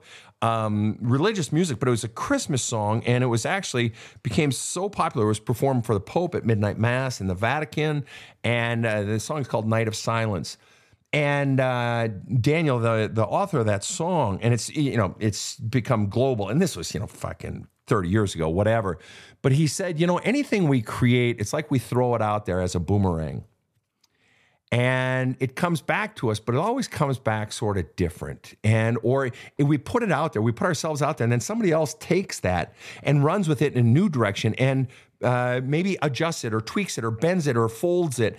um, religious music, but it was a Christmas song and it was actually became so popular. It was performed for the Pope at Midnight Mass in the Vatican. and uh, the song is called Night of Silence. And uh, Daniel, the, the author of that song, and it's you know it's become global, and this was you know fucking 30 years ago, whatever. But he said, you know anything we create, it's like we throw it out there as a boomerang and it comes back to us but it always comes back sort of different and or if we put it out there we put ourselves out there and then somebody else takes that and runs with it in a new direction and uh, maybe adjusts it or tweaks it or bends it or folds it